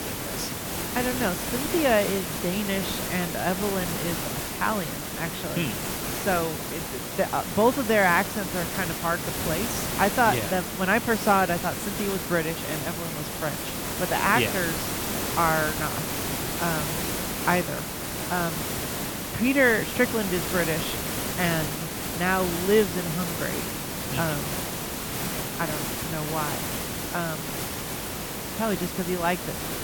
I guess I don't know. Cynthia is Danish, and Evelyn is Italian. Actually, hmm. so it, the, uh, both of their accents are kind of hard to place. I thought yeah. that when I first saw it, I thought Cynthia was British and Evelyn was French, but the actors. Yeah. Are not um, either. Um, Peter Strickland is British and now lives in Hungary. Mm-hmm. Um, I don't know why. Um, probably just because he likes it.